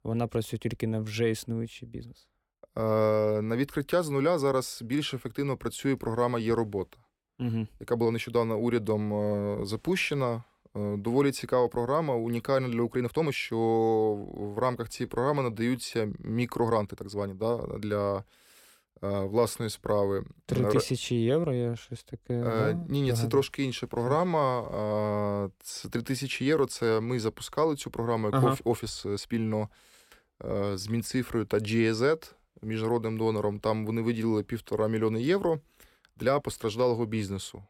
Вона працює тільки на вже існуючий бізнес. На відкриття з нуля зараз більш ефективно працює програма Є-Робота, угу. яка була нещодавно урядом запущена. Доволі цікава програма. Унікальна для України в тому, що в рамках цієї програми надаються мікрогранти, так звані. для... Власної справи три тисячі євро. Я щось таке да? ні. ні Це ага. трошки інша програма. Це три тисячі євро. Це ми запускали цю програму як ага. офіс спільно з мінцифрою та GIZ, міжнародним донором. Там вони виділили півтора мільйони євро для постраждалого бізнесу.